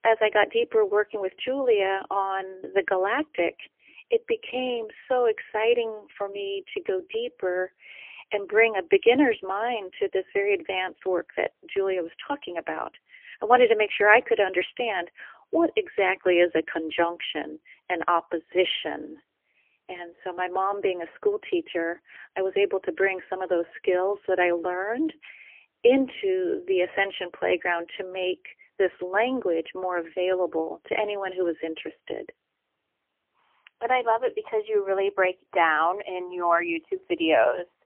as I got deeper working with Julia on the galactic, it became so exciting for me to go deeper and bring a beginner's mind to this very advanced work that Julia was talking about. I wanted to make sure I could understand. What exactly is a conjunction and opposition? And so, my mom being a school teacher, I was able to bring some of those skills that I learned into the Ascension Playground to make this language more available to anyone who was interested. And I love it because you really break down in your YouTube videos